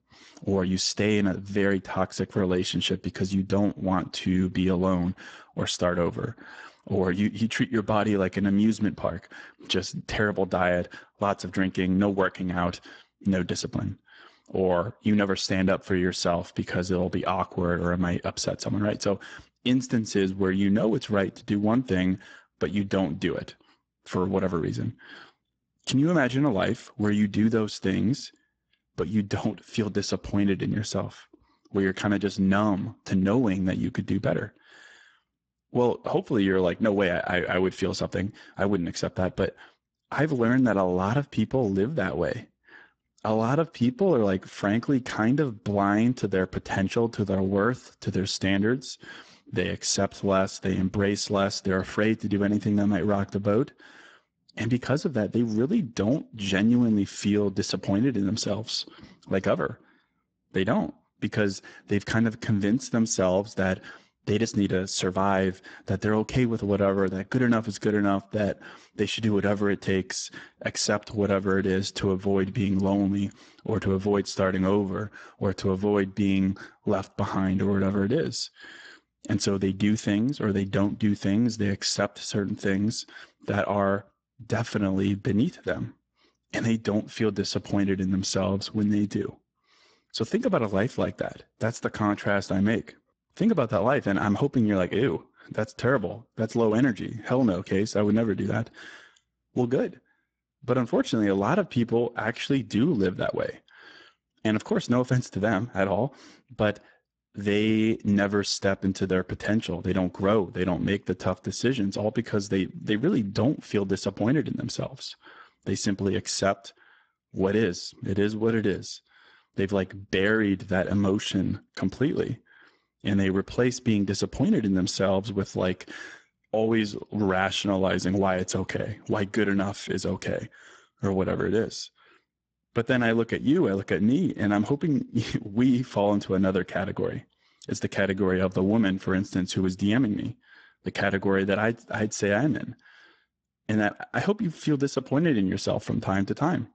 or you stay in a very toxic relationship because you don't want to be alone or start over. Or you, you treat your body like an amusement park, just terrible diet, lots of drinking, no working out, no discipline. Or you never stand up for yourself because it'll be awkward or it might upset someone, right? So instances where you know it's right to do one thing, but you don't do it for whatever reason. Can you imagine a life where you do those things, but you don't feel disappointed in yourself, where you're kind of just numb to knowing that you could do better? Well, hopefully you're like, no way, I I would feel something. I wouldn't accept that. But I've learned that a lot of people live that way. A lot of people are like, frankly, kind of blind to their potential, to their worth, to their standards. They accept less, they embrace less. They're afraid to do anything that might rock the boat. And because of that, they really don't genuinely feel disappointed in themselves, like ever. They don't. Because they've kind of convinced themselves that they just need to survive that they're okay with whatever, that good enough is good enough, that they should do whatever it takes, accept whatever it is to avoid being lonely or to avoid starting over or to avoid being left behind or whatever it is. And so they do things or they don't do things. They accept certain things that are definitely beneath them and they don't feel disappointed in themselves when they do. So think about a life like that. That's the contrast I make. Think about that life, and I'm hoping you're like, ew, that's terrible. That's low energy. Hell no, Case. I would never do that. Well, good. But unfortunately, a lot of people actually do live that way. And of course, no offense to them at all, but they never step into their potential. They don't grow. They don't make the tough decisions, all because they, they really don't feel disappointed in themselves. They simply accept what is. It is what it is. They've like buried that emotion completely. And they replace being disappointed in themselves with like always rationalizing why it's okay, why good enough is okay, or whatever it is. But then I look at you, I look at me, and I'm hoping we fall into another category. It's the category of the woman, for instance, who was DMing me, the category that I'd, I'd say I'm in. And that I hope you feel disappointed in yourself from time to time.